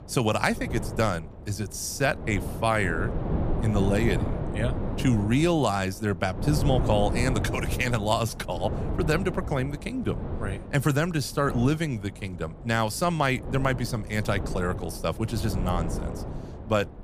So what I think it's done is it's set a fire in the laity yeah to realize their baptismal call and the code of canon law's call for them to proclaim the kingdom right and for them to start living the kingdom now some might there might be some anti-clerical stuff which is just nonsense but